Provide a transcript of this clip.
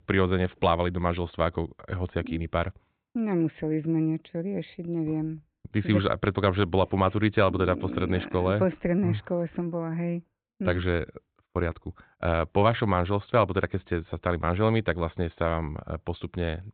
prirodzene vplávali do manželstva ako hociaký iný pár? Nemuseli sme niečo riešiť, neviem. Ty si už predpokladám, že bola po maturite, alebo teda po strednej škole? Po strednej škole som bola, hej. Takže... Poriadku. Po vašom manželstve, alebo teda keď ste sa stali manželmi, tak vlastne sa vám postupne